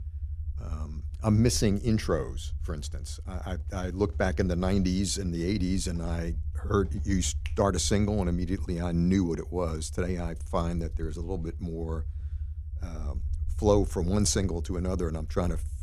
um, a missing intros. For instance, I I, I look back in the '90s and the '80s, and I heard you start a single, and immediately I knew what it was. Today, I find that there's a little bit more. Um, flow from one single to another and i'm trying to